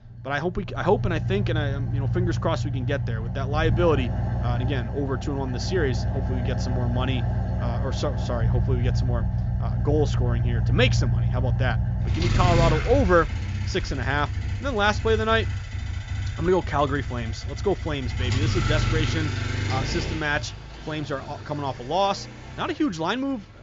but i hope we i hope and i think and i'm you know fingers crossed we can get there with that liability uh, and again over two and one the series hopefully we get some more money uh, or so, sorry hopefully we get some more uh, goal scoring here to make some money how about that but give me colorado over six and a half and then last play of the night i'm gonna go calgary flames let's go flames baby this is a desperation uh, system match flames are coming off a loss not a huge line move.